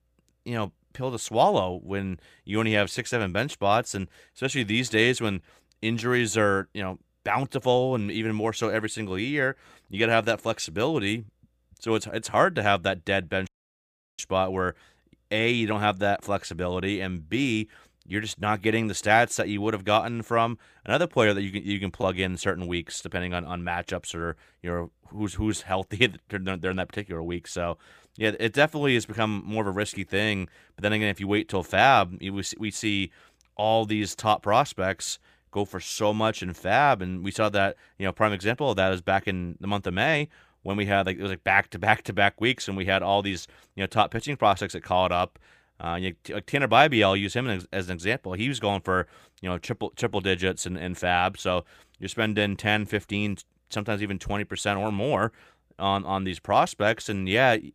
you know, Pill to swallow when you only have six, seven bench spots, and especially these days when injuries are you know bountiful, and even more so every single year, you got to have that flexibility. So it's it's hard to have that dead bench spot where a you don't have that flexibility, and b you're just not getting the stats that you would have gotten from another player that you can you can plug in certain weeks depending on on matchups or you know who's who's healthy during that particular week. So. Yeah, it definitely has become more of a risky thing. But then again, if you wait till fab, we see all these top prospects go for so much in fab. And we saw that, you know, prime example of that is back in the month of May when we had like, it was like back to back to back weeks and we had all these, you know, top pitching prospects that called up. Uh, you know, Tanner Bybee, I'll use him as an example. He was going for, you know, triple triple digits in, in fab. So you're spending 10, 15, sometimes even 20% or more. On, on these prospects and yeah,